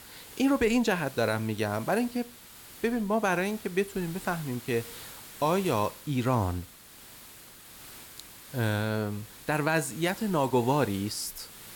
این رو به این جهت دارم میگم برای اینکه ببین ما برای اینکه بتونیم بفهمیم که آیا ایران در وضعیت ناگواری است